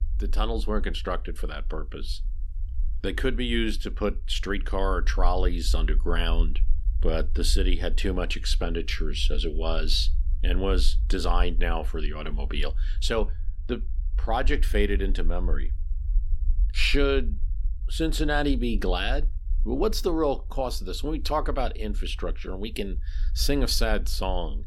the tunnels weren't constructed for that purpose. They could be used to put streetcar or trolleys underground, but the city had too much expenditures as it was and was designed now for the automobile. So the project faded into memory. Should Cincinnati be glad? Well, what's the real cost of this? When we talk about infrastructure and we can sing a sad song,